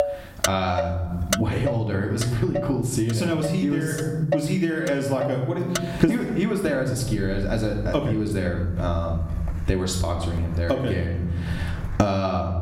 uh, way older. It was really cool seeing him. So it. now was he, he there was, was he there as like a what he, w- he was there as a skier as, as a okay. uh, he was there um they were sponsoring him there okay. again. Uh,